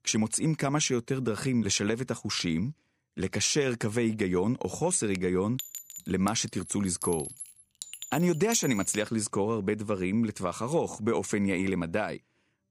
כשמוצאים כמה שיותר דרכים לשלב את החושים, לקשר קווי היגיון או חוסר היגיון, למה שתרצו לזכור. אני יודע שאני מצליח לזכור הרבה דברים לטווח ארוך, באופן יעיל למדי.